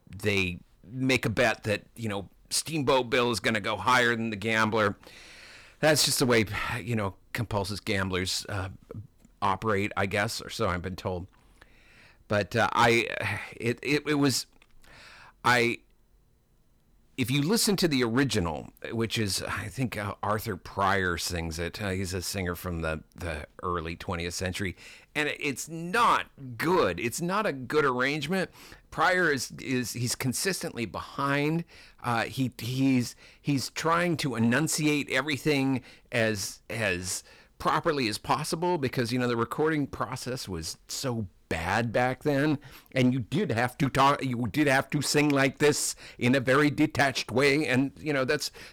they make a bet that you know steamboat Bill is going to go higher than the gambler that's just the way you know compulsive gamblers. Uh, Operate, I guess, or so I've been told. But uh, I, it, it, it, was, I. If you listen to the original, which is, I think uh, Arthur Pryor sings it. Uh, he's a singer from the the early twentieth century, and it, it's not good. It's not a good arrangement. Pryor is is he's consistently behind. uh, He he's he's trying to enunciate everything as as properly as possible because you know the recording process was so bad back then and you did have to talk you did have to sing like this in a very detached way and you know that's